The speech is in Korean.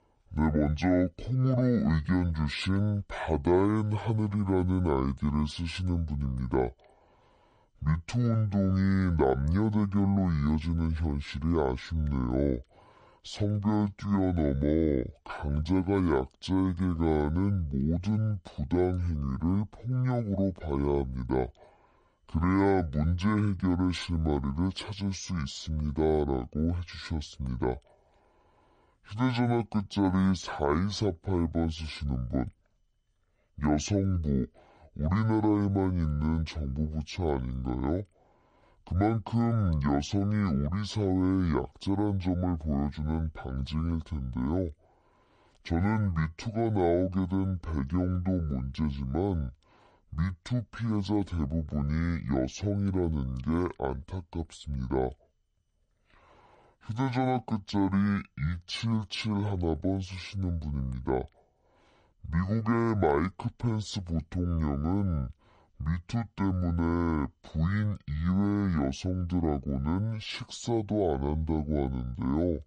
네, 먼저 콩으로 의견 주신 바다엔 하늘이라는 아이디를 쓰시는 분입니다. 미투 운동이 남녀 대결로 이어지는 현실이 아쉽네요. 성별 뛰어넘어 강자가 약자에게 가하는 모든 부당 행위를 폭력으로 봐야 합니다. 그래야 문제 해결의 실마리를 찾을 수 있습니다라고 해주셨습니다. 휴대전화 끝자리 4248번 쓰시는 분. 여성부, 우리나라에만 있는 정부부처 아닌가요? 그만큼 여성이 우리 사회의 약자란 점을 보여주는 방증일 텐데요. 저는 미투가 나오게 된 배경도 문제지만 미투 피해자 대부분이 여성이라는 게 안타깝습니다. 휴대전화 끝자리 2771번 쓰시는 분입니다. 미국의 마이크 펜스 부통령은 미투 때문에 부인 이외의 여성들하고는 식사도 안 한다고 하는데요.